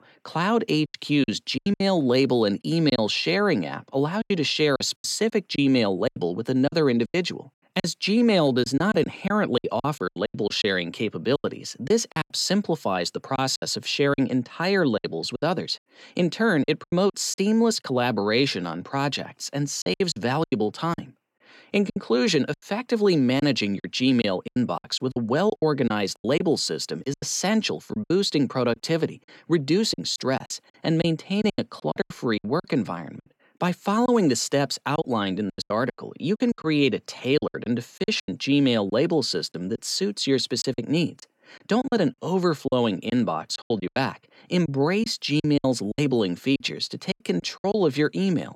CloudHQ's Gmail Label and Email Sharing app allows you to share a specific Gmail label with another individual. As Gmail does not inherently offer label sharing capabilities, this app simplifies the process of sharing entire labels with others. In turn, it promotes seamless collaboration on projects and saves valuable time. In conclusion, effectively managing your Gmail inbox with a well organized label system is essential for boosting productivity, reducing stress, and maintaining a clutter free work environment. By following the steps outlined in this article, you can create a tailored and efficient Gmail label system that suits your specific needs. Don't let an overflowing inbox hold you back. Embrace Gmail's labeling features to take control of your